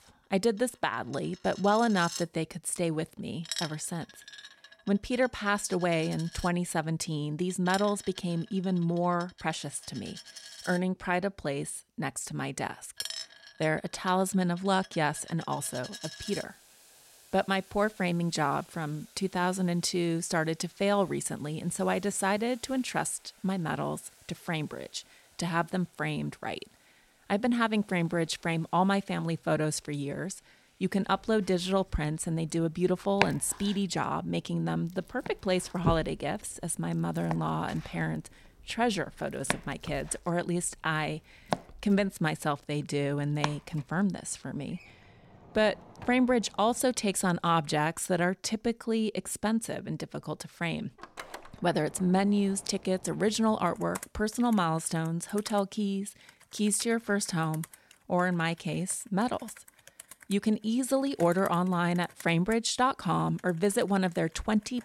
I did this badly, but well enough that they could stay with me ever since. When Peter passed away in 2017, these medals became even more precious to me, earning pride of place next to my desk. They're a talisman of luck, yes, and also of Peter. But my poor framing job from 2002 started to fail recently, and so I decided to entrust my medals to Framebridge. To have them framed right. I've been having FrameBridge frame all my family photos for years. You can upload digital prints and they do a beautiful and speedy job, making them the perfect place for holiday gifts, as my mother in law and parents treasure photos of my kids, or at least I convince myself they do, and they confirm this for me. But FrameBridge also takes on objects that are typically expensive and difficult to frame. Whether it's menus, tickets, original artwork, personal milestones, hotel keys, keys to your first home, or in my case, medals. You can easily order online at framebridge.com or visit one of their 20